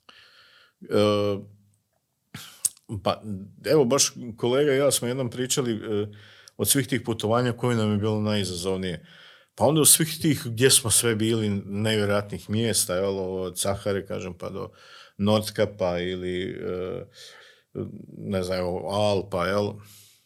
pa, evo, baš kolega i ja smo jednom pričali e, od svih tih putovanja koje nam je bilo najizazovnije. Pa onda od svih tih gdje smo sve bili nevjerojatnih mjesta, jel, od Sahare, kažem, pa do Nordkapa ili e, ne znam, Alpa,